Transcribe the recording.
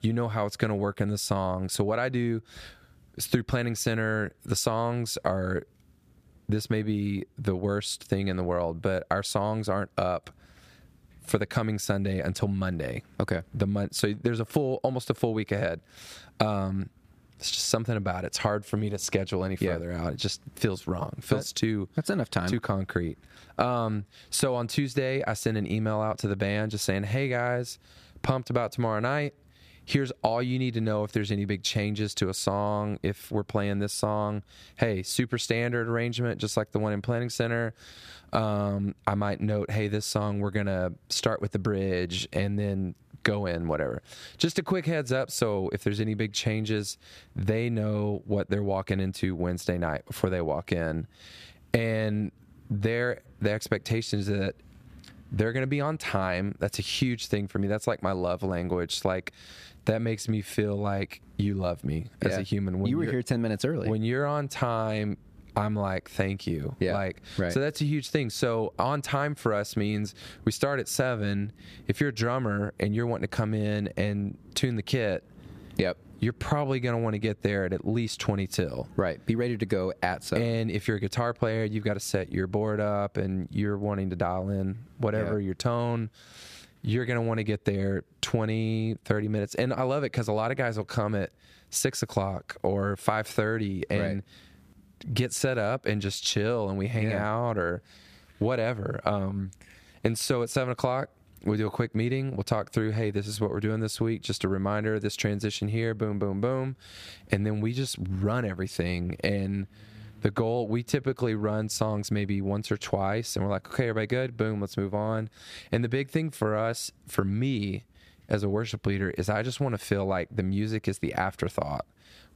you know how it's going to work in the song, so what I do is through Planning Center, the songs are this may be the worst thing in the world, but our songs aren't up for the coming Sunday until monday okay the month so there's a full almost a full week ahead um it's just something about it. it's hard for me to schedule any further yeah. out. It just feels wrong. It feels but, too. That's enough time. Too concrete. Um, so on Tuesday, I send an email out to the band, just saying, "Hey guys, pumped about tomorrow night. Here's all you need to know. If there's any big changes to a song, if we're playing this song, hey, super standard arrangement, just like the one in Planning Center. Um, I might note, hey, this song we're gonna start with the bridge and then go in whatever. Just a quick heads up. So if there's any big changes they know what they're walking into wednesday night before they walk in and their the expectations is that they're gonna be on time that's a huge thing for me that's like my love language like that makes me feel like you love me yeah. as a human when you were here 10 minutes early when you're on time i'm like thank you yeah, like right. so that's a huge thing so on time for us means we start at 7 if you're a drummer and you're wanting to come in and tune the kit yep you're probably gonna wanna get there at at least 20 till. Right. Be ready to go at 7. And if you're a guitar player, you've gotta set your board up and you're wanting to dial in whatever yeah. your tone, you're gonna wanna get there 20, 30 minutes. And I love it because a lot of guys will come at 6 o'clock or 5.30 and right. get set up and just chill and we hang yeah. out or whatever. Um, and so at 7 o'clock, we we'll do a quick meeting. We'll talk through, hey, this is what we're doing this week. Just a reminder of this transition here boom, boom, boom. And then we just run everything. And the goal, we typically run songs maybe once or twice. And we're like, okay, everybody good? Boom, let's move on. And the big thing for us, for me as a worship leader, is I just want to feel like the music is the afterthought